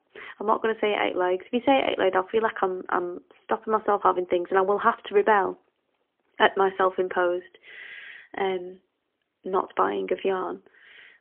I'm not going to say it out loud. If you say it out loud, I feel like I'm I'm stopping myself having things, and I will have to rebel at my self-imposed um, not buying of yarn.